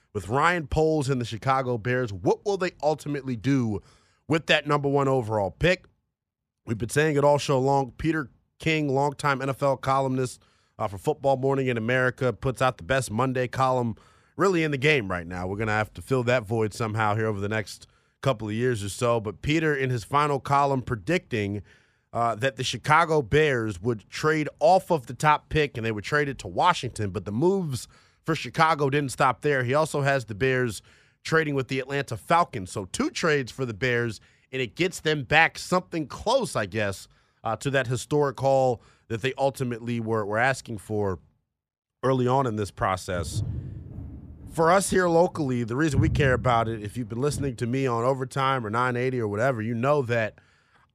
with Ryan Poles and the Chicago Bears. What will they ultimately do with that number one overall pick? We've been saying it all show long. Peter King, longtime NFL columnist uh, for Football Morning in America, puts out the best Monday column really in the game right now. We're going to have to fill that void somehow here over the next couple of years or so. But Peter, in his final column, predicting. Uh, that the Chicago Bears would trade off of the top pick, and they would trade it to Washington. But the moves for Chicago didn't stop there. He also has the Bears trading with the Atlanta Falcons, so two trades for the Bears, and it gets them back something close, I guess, uh, to that historic haul that they ultimately were were asking for early on in this process. For us here locally, the reason we care about it—if you've been listening to me on Overtime or 980 or whatever—you know that.